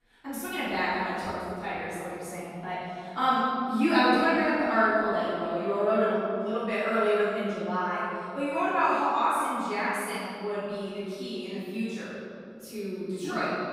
I'm swinging a bat kind of towards the Tigers like you're saying, but um you I do you want to bring up the article that you wrote? You wrote it a little bit earlier in July, but you wrote about how Austin Jackson would be the key in the future to Detroit what?